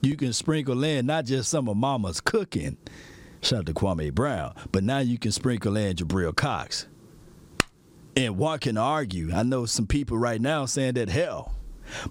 you can sprinkle in not just some of Mama's cooking, shout out to Kwame Brown, but now you can sprinkle in Jabril Cox. And one can argue, I know some people right now saying that, hell,